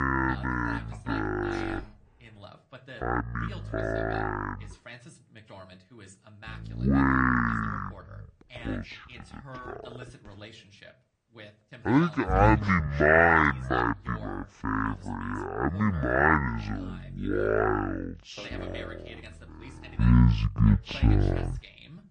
and uh, I Mean Mine way closer to the top. I think I mean mine might be my favorite. Yeah. I mean mine is a wild song, man. It is a good song.